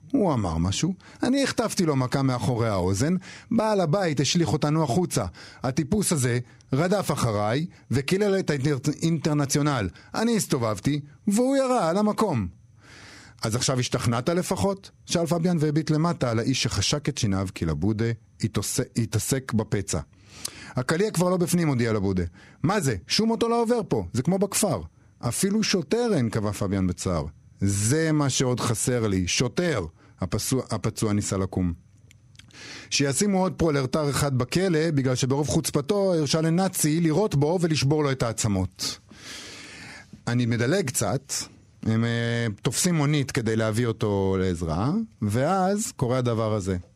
הוא אמר משהו, אני החטפתי לו מכה מאחורי האוזן, בעל הבית השליך אותנו החוצה. הטיפוס הזה רדף אחריי וקילר את האינטרנציונל. האינטר... אינטר... אינטר... אני הסתובבתי, והוא ירה על המקום. אז עכשיו השתכנעת לפחות? שאל פביאן והביט למטה על האיש שחשק את שיניו כי לבודה התוס... התעסק בפצע. הקליע כבר לא בפנים, הודיע לבודה. מה זה? שום אותו לא עובר פה, זה כמו בכפר. אפילו שוטר אין, קבע פביאן בצער. זה מה שעוד חסר לי, שוטר! הפס... הפצוע ניסה לקום. שישימו עוד פרולרטר אחד בכלא, בגלל שברוב חוצפתו הרשה לנאצי לירות בו ולשבור לו את העצמות. אני מדלג קצת. הם uh, תופסים מונית כדי להביא אותו לעזרה, ואז קורה הדבר הזה.